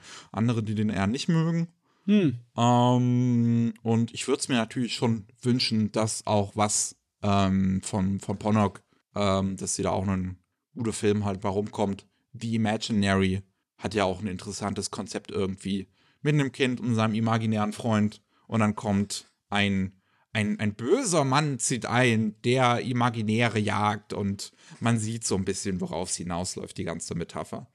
andere, die den eher nicht mögen. Hm. Um, und ich würde es mir natürlich schon wünschen, dass auch was ähm, von von Ponok, ähm, dass sie da auch einen guten Film halt warum kommt. The Imaginary hat ja auch ein interessantes Konzept irgendwie mit einem Kind und seinem imaginären Freund und dann kommt ein ein, ein böser Mann zieht ein, der Imaginäre jagt und man sieht so ein bisschen worauf es hinausläuft die ganze Metapher.